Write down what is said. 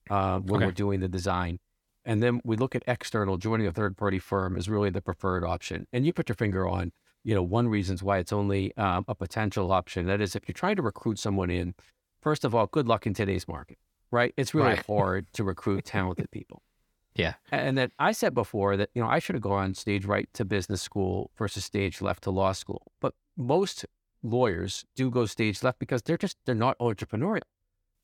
Uh, when okay. we're doing the design, and then we look at external joining a third party firm is really the preferred option. And you put your finger on, you know, one reasons why it's only um, a potential option. That is, if you're trying to recruit someone in, first of all, good luck in today's market, right? It's really right. hard to recruit talented people. Yeah, and, and that I said before that you know I should have gone stage right to business school versus stage left to law school. But most lawyers do go stage left because they're just they're not entrepreneurial.